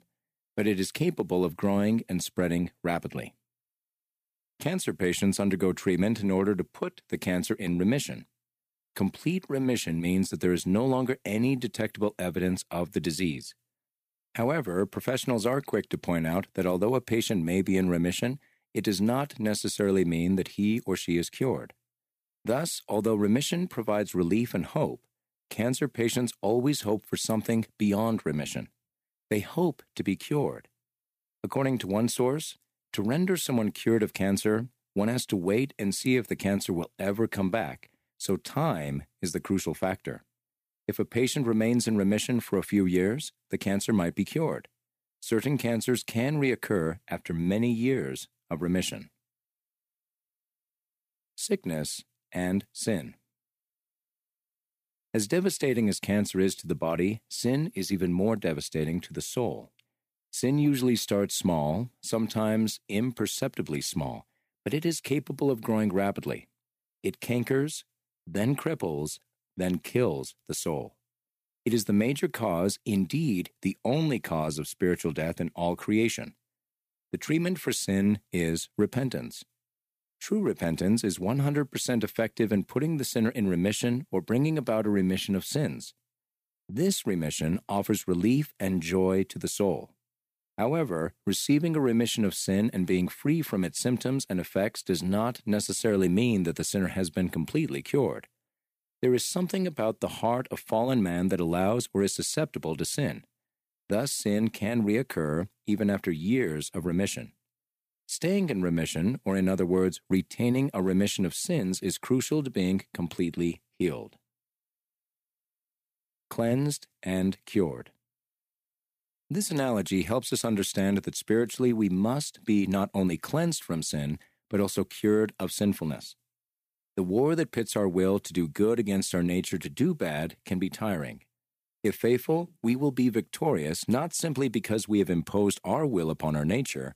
but it is capable of growing and spreading rapidly. Cancer patients undergo treatment in order to put the cancer in remission. Complete remission means that there is no longer any detectable evidence of the disease. However, professionals are quick to point out that although a patient may be in remission, it does not necessarily mean that he or she is cured. Thus, although remission provides relief and hope, cancer patients always hope for something beyond remission. They hope to be cured. According to one source, to render someone cured of cancer, one has to wait and see if the cancer will ever come back, so time is the crucial factor. If a patient remains in remission for a few years, the cancer might be cured. Certain cancers can reoccur after many years of remission. Sickness and Sin As devastating as cancer is to the body, sin is even more devastating to the soul. Sin usually starts small, sometimes imperceptibly small, but it is capable of growing rapidly. It cankers, then cripples, then kills the soul. It is the major cause, indeed, the only cause of spiritual death in all creation. The treatment for sin is repentance. True repentance is 100% effective in putting the sinner in remission or bringing about a remission of sins. This remission offers relief and joy to the soul. However, receiving a remission of sin and being free from its symptoms and effects does not necessarily mean that the sinner has been completely cured. There is something about the heart of fallen man that allows or is susceptible to sin. Thus, sin can reoccur even after years of remission. Staying in remission, or in other words, retaining a remission of sins, is crucial to being completely healed. Cleansed and Cured. This analogy helps us understand that spiritually we must be not only cleansed from sin, but also cured of sinfulness the war that pits our will to do good against our nature to do bad can be tiring if faithful we will be victorious not simply because we have imposed our will upon our nature